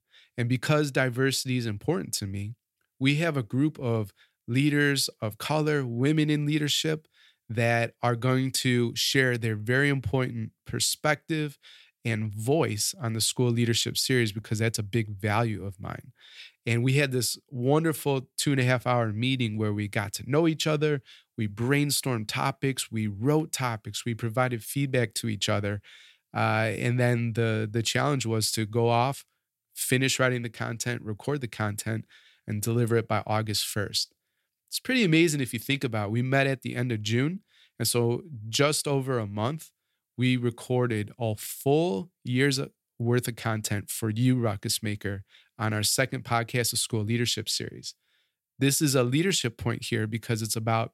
And because diversity is important to me, we have a group of leaders of color, women in leadership that are going to share their very important perspective and voice on the school leadership series because that's a big value of mine and we had this wonderful two and a half hour meeting where we got to know each other we brainstormed topics we wrote topics we provided feedback to each other uh, and then the the challenge was to go off finish writing the content record the content and deliver it by august 1st it's pretty amazing if you think about it. We met at the end of June. And so, just over a month, we recorded all full year's worth of content for you, Ruckus Maker, on our second podcast of school leadership series. This is a leadership point here because it's about